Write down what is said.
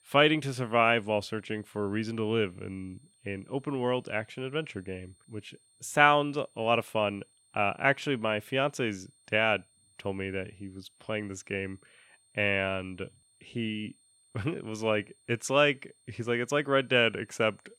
fighting to survive while searching for a reason to live and an open world action adventure game which sounds a lot of fun uh, actually my fiance's dad told me that he was playing this game and he was like it's like he's like it's like red dead except